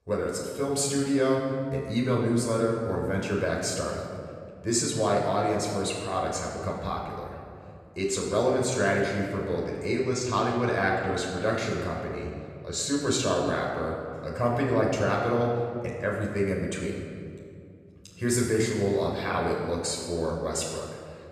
whether it's a film studio an email newsletter or a venture-backed startup this is why audience first products have become popular. It's a relevant strategy for both an A-list, Hollywood actors, production company, a superstar rapper, a company like Trapital, and everything in between. Here's a visual of how it looks for Westbrook.